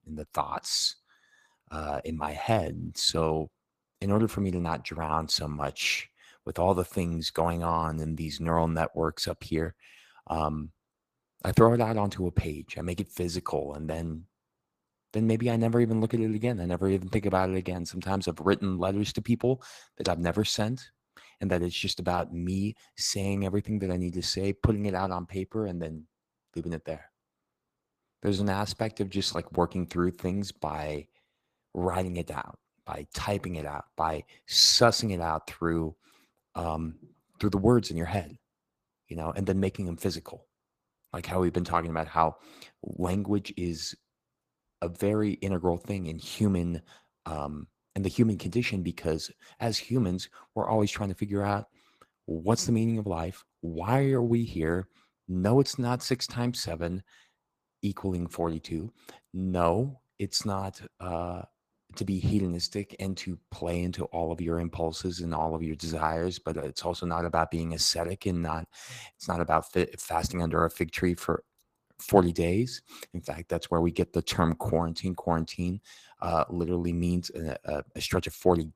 in the thoughts uh, in my head so in order for me to not drown so much with all the things going on in these neural networks up here um, i throw it out onto a page i make it physical and then then maybe i never even look at it again i never even think about it again sometimes i've written letters to people that i've never sent and that it's just about me saying everything that i need to say putting it out on paper and then leaving it there there's an aspect of just like working through things by writing it down by typing it out by sussing it out through um, through the words in your head you know and then making them physical like how we've been talking about how language is a very integral thing in human um and the human condition, because as humans, we're always trying to figure out what's the meaning of life? Why are we here? No, it's not six times seven equaling 42. No, it's not uh, to be hedonistic and to play into all of your impulses and all of your desires, but it's also not about being ascetic and not, it's not about fit, fasting under a fig tree for. Forty days. In fact, that's where we get the term quarantine. Quarantine uh, literally means a, a stretch of forty